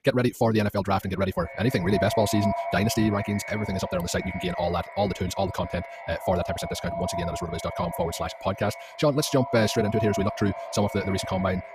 Get ready for the NFL draft and get ready for anything really, Baseball season, dynasty rankings. Everything is up there on the site, and you can gain all that, all the tools, all the content. Uh, for that 10% discount. Once again, that is rodeviz.com forward slash podcast. Sean, let's jump uh, straight into it here as we look through some of the, the recent combine